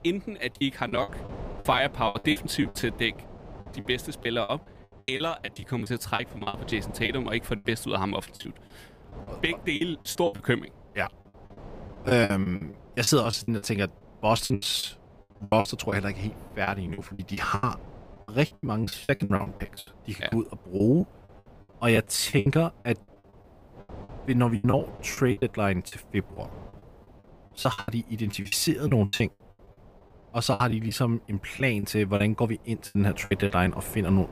enten at de ikke har nok firepower defensivt til at dække de bedste spillere op, eller at de kommer til at trække for meget på Jason Tatum og ikke få det bedste ud af ham offensivt. Begge dele stor bekymring. Ja. Øhm, jeg sidder også sådan og tænker, at Bostons roster tror jeg heller ikke er helt færdig endnu, fordi de har rigtig mange second round picks, de kan ja. gå ud og bruge. Og jeg tænker, at når vi når trade deadline til februar, så har de identificeret nogle ting, og så har de ligesom en plan til, hvordan går vi ind til den her trade deadline og finder nogle